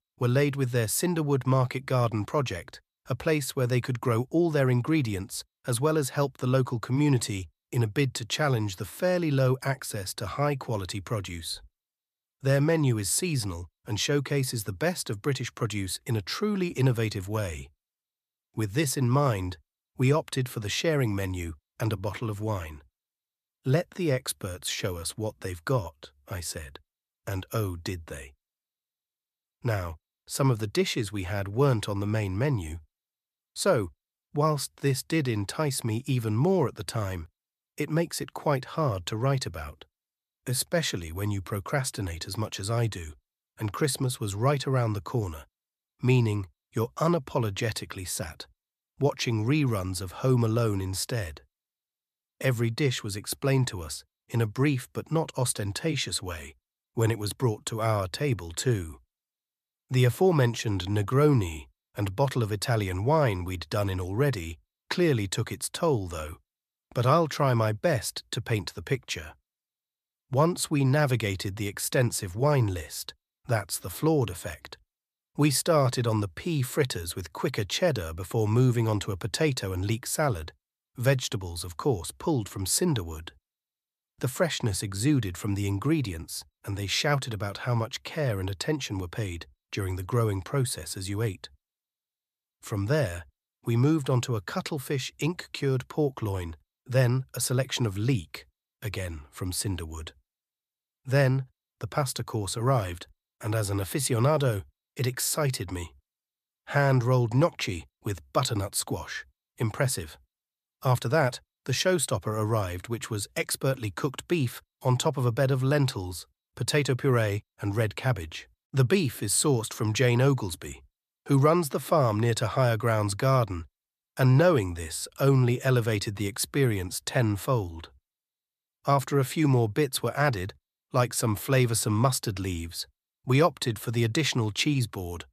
were laid with their Cinderwood Market Garden project, a place where they could grow all their ingredients as well as help the local community in a bid to challenge the fairly low access to high-quality produce. Their menu is seasonal and showcases the best of British produce in a truly innovative way. With this in mind. We opted for the sharing menu and a bottle of wine. Let the experts show us what they've got, I said. And oh, did they! Now, some of the dishes we had weren't on the main menu. So, whilst this did entice me even more at the time, it makes it quite hard to write about, especially when you procrastinate as much as I do, and Christmas was right around the corner, meaning you're unapologetically sat. Watching reruns of Home Alone instead. Every dish was explained to us in a brief but not ostentatious way when it was brought to our table, too. The aforementioned Negroni and bottle of Italian wine we'd done in already clearly took its toll, though, but I'll try my best to paint the picture. Once we navigated the extensive wine list, that's the flawed effect. We started on the pea fritters with quicker cheddar before moving on to a potato and leek salad, vegetables, of course, pulled from cinderwood. The freshness exuded from the ingredients, and they shouted about how much care and attention were paid during the growing process as you ate. From there, we moved on to a cuttlefish ink cured pork loin, then a selection of leek, again from cinderwood. Then, the pasta course arrived, and as an aficionado, it excited me. Hand rolled nocci with butternut squash. Impressive. After that, the showstopper arrived, which was expertly cooked beef on top of a bed of lentils, potato puree, and red cabbage. The beef is sourced from Jane Oglesby, who runs the farm near to Higher Grounds Garden, and knowing this only elevated the experience tenfold. After a few more bits were added, like some flavoursome mustard leaves, we opted for the additional cheese board